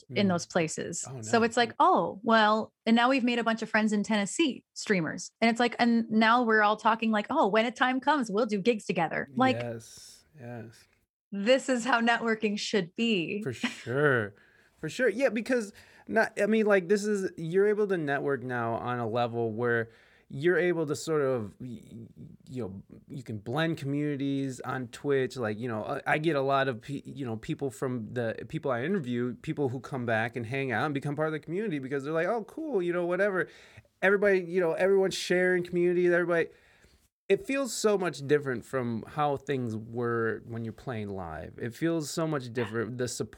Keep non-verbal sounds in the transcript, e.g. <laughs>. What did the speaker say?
mm. in those places. Oh, nice. So it's like, oh well, and now we've made a bunch of friends in Tennessee streamers. And it's like, and now we're all talking, like, oh, when a time comes, we'll do gigs together. Like, yes. yes. This is how networking should be. For sure. <laughs> For sure. Yeah, because not, I mean, like, this is you're able to network now on a level where you're able to sort of you know you can blend communities on Twitch like you know i get a lot of you know people from the people i interview people who come back and hang out and become part of the community because they're like oh cool you know whatever everybody you know everyone's sharing community everybody it feels so much different from how things were when you're playing live. It feels so much different, the